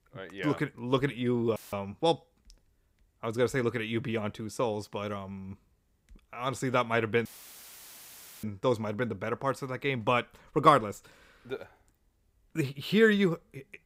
uh, yeah. looking at, look at you um, well i was going to say looking at you beyond two souls but um, honestly that might have been those might have been the better parts of that game but regardless the- here you